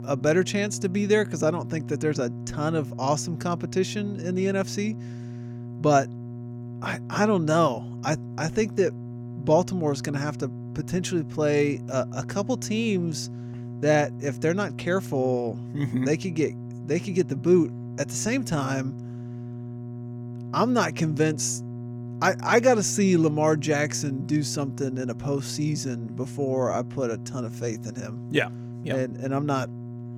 a better chance to be there because I don't think that there's a ton of awesome competition in the NFC. But I I don't know. I, I think that Baltimore is going to have to potentially play a, a couple teams that if they're not careful, mm-hmm. they could get they could get the boot. At the same time, I'm not convinced. I, I gotta see Lamar Jackson do something in a postseason before I put a ton of faith in him. Yeah, yeah. And and I'm not